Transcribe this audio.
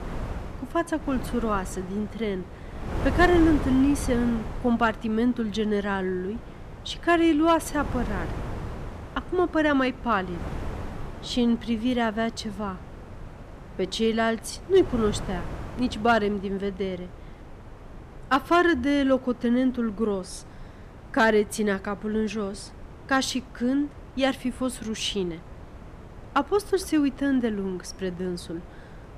cu fața colțuroasă din tren, pe care îl întâlnise în compartimentul generalului și care îi luase apărarea. Acum părea mai palid și în privire avea ceva, pe ceilalți nu-i cunoștea, nici barem din vedere. Afară de locotenentul gros, care ținea capul în jos, ca și când i-ar fi fost rușine. Apostol se uitând de lung spre dânsul,